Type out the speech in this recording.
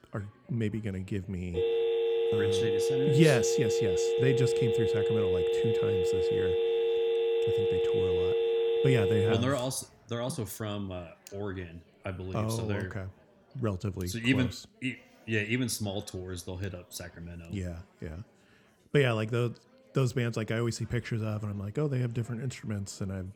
are maybe gonna give me a uh, Rich Center yes yes yes they just came through Sacramento like two times this year I think they tour a lot but yeah they have well, they're also they're also from uh, Oregon I believe oh, so they okay. relatively so close. even e- yeah even small tours they'll hit up Sacramento yeah yeah but yeah like those those bands like I always see pictures of and I'm like oh they have different instruments and I've